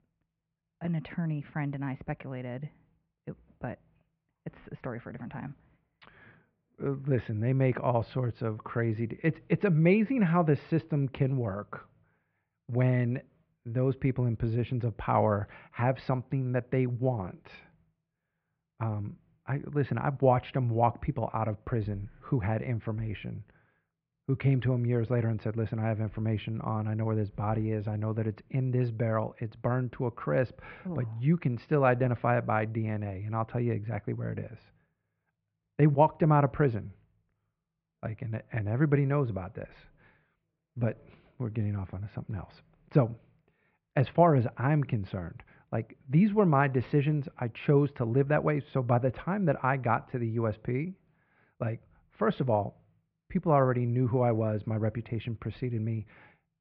an attorney friend and I speculated it, but it's a story for a different time. Listen, they make all sorts of crazy it's it's amazing how the system can work when those people in positions of power have something that they want. Um, i listen, I've watched them walk people out of prison who had information. Who came to him years later and said, "Listen, I have information on I know where this body is, I know that it's in this barrel, it's burned to a crisp, oh. but you can still identify it by DNA, and I'll tell you exactly where it is. They walked him out of prison, like and, and everybody knows about this, but we're getting off onto something else. So, as far as I'm concerned, like these were my decisions. I chose to live that way. So by the time that I got to the USP, like first of all, People already knew who I was. My reputation preceded me,